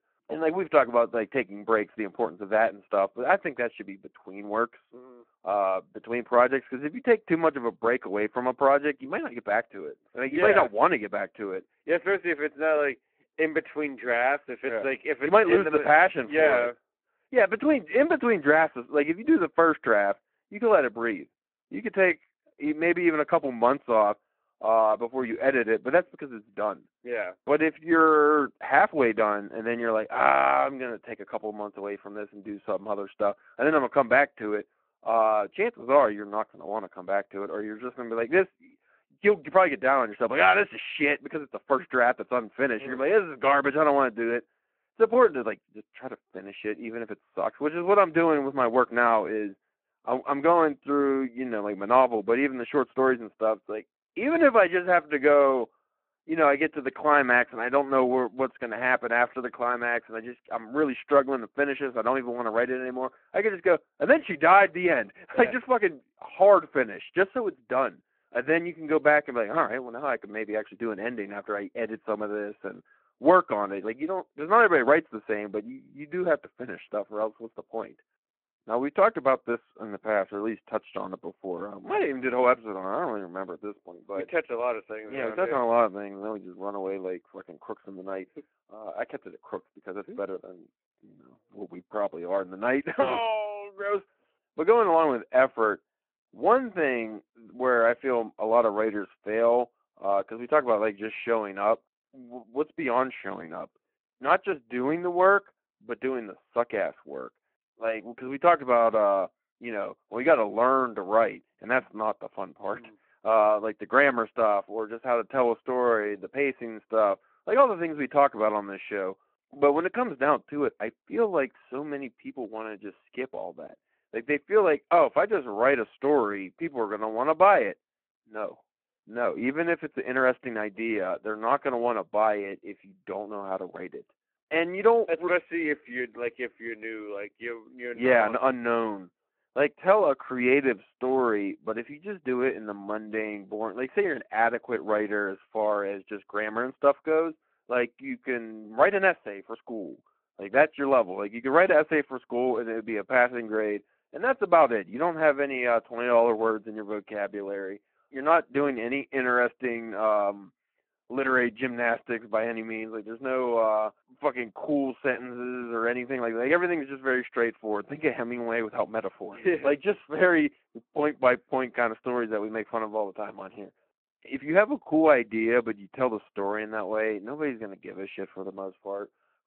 and like we've talked about like taking breaks the importance of that and stuff but i think that should be between works mm-hmm. uh, between projects because if you take too much of a break away from a project you might not get back to it like, you yeah. might not want to get back to it Yeah, especially if it's not like in between drafts if it's yeah. like if it's you might lose the, the passion yeah. for it yeah between in between drafts like if you do the first draft you could let it breathe you could take maybe even a couple months off uh, before you edit it, but that's because it's done. Yeah. But if you're halfway done and then you're like, ah, I'm gonna take a couple months away from this and do some other stuff, and then I'm gonna come back to it. Uh, chances are you're not gonna want to come back to it, or you're just gonna be like this. You'll, you'll probably get down on yourself, like ah, this is shit because it's a first draft that's unfinished. Mm-hmm. You're be like, this is garbage. I don't want to do it. It's important to like just try to finish it, even if it sucks. Which is what I'm doing with my work now. Is I'm going through, you know, like my novel, but even the short stories and stuff. It's like. Even if I just have to go, you know, I get to the climax and I don't know where, what's going to happen after the climax and I just, I'm really struggling to finish this. I don't even want to write it anymore. I could just go, and then she died the end. Yeah. Like just fucking hard finish, just so it's done. And then you can go back and be like, all right, well, now I can maybe actually do an ending after I edit some of this and work on it. Like, you don't, because not everybody writes the same, but you, you do have to finish stuff or else what's the point? Now we talked about this in the past, or at least touched on it before. I might have even did a whole episode on. it. I don't really remember at this point, but we touched a lot of things. Yeah, we touched on a lot of things, and then we just run away like fucking crooks in the night. Uh, I kept it at crooks because that's better than you know what we probably are in the night. oh, gross. But going along with effort, one thing where I feel a lot of writers fail, because uh, we talk about like just showing up. W- what's beyond showing up? Not just doing the work, but doing the suck ass work. Like, cause we talked about, uh, you know, we well, got to learn to write, and that's not the fun part. Mm-hmm. Uh, like the grammar stuff, or just how to tell a story, the pacing stuff, like all the things we talk about on this show. But when it comes down to it, I feel like so many people want to just skip all that. Like they feel like, oh, if I just write a story, people are gonna want to buy it. No, no. Even if it's an interesting idea, they're not gonna want to buy it if you don't know how to write it. And you don't, re- especially if you're like, if you're new, like, you're, you're, known. yeah, an unknown, like, tell a creative story. But if you just do it in the mundane, boring, like, say you're an adequate writer as far as just grammar and stuff goes, like, you can write an essay for school, like, that's your level. Like, you can write an essay for school and it would be a passing grade. And that's about it. You don't have any, uh, $20 words in your vocabulary, you're not doing any interesting, um, Literary gymnastics by any means. Like, there's no uh, fucking cool sentences or anything. Like, that. like, everything's just very straightforward. Think of Hemingway without metaphor. Yeah. Like, just very point by point kind of stories that we make fun of all the time on here. If you have a cool idea, but you tell the story in that way, nobody's going to give a shit for the most part.